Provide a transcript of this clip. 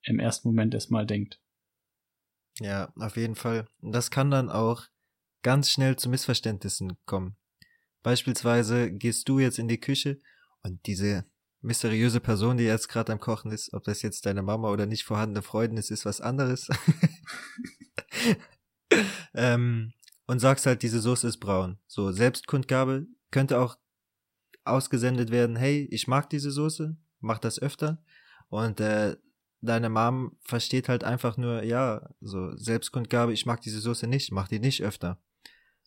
im ersten Moment erstmal mal denkt. Ja, auf jeden Fall. Und das kann dann auch ganz schnell zu Missverständnissen kommen. Beispielsweise gehst du jetzt in die Küche und diese mysteriöse Person, die jetzt gerade am Kochen ist, ob das jetzt deine Mama oder nicht vorhandene Freuden ist, ist was anderes. ähm, und sagst halt, diese Soße ist braun. So, Selbstkundgabe könnte auch ausgesendet werden: hey, ich mag diese Soße, mach das öfter und, äh, Deine Mom versteht halt einfach nur, ja, so Selbstkundgabe, ich mag diese Soße nicht, mach die nicht öfter.